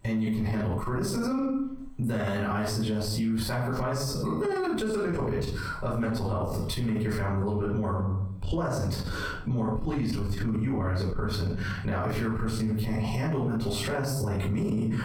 and you can handle criticism, then I suggest you sacrifice just a little bit of mental health to make your family a little bit more pleasant, more pleased with who you are as a person. Now, if you're a person who can't handle mental stress like me,